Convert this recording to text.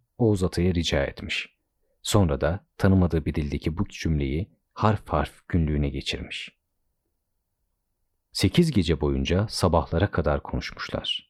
Oğuz Ata'ya rica etmiş. Sonra da tanımadığı bir dildeki bu cümleyi harf harf günlüğüne geçirmiş. Sekiz gece boyunca sabahlara kadar konuşmuşlar.